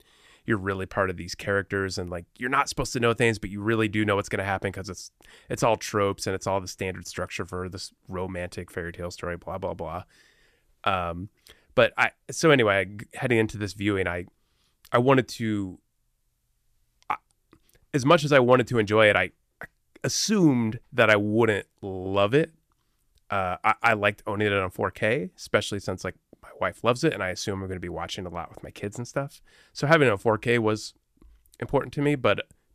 you're really part of these characters and like you're not supposed to know things but you really do know what's going to happen because it's it's all tropes and it's all the standard structure for this romantic fairy tale story blah blah blah um but i so anyway heading into this viewing i i wanted to I, as much as i wanted to enjoy it i assumed that i wouldn't love it uh, I-, I liked owning it on 4k especially since like my wife loves it and i assume i'm going to be watching a lot with my kids and stuff so having a 4k was important to me but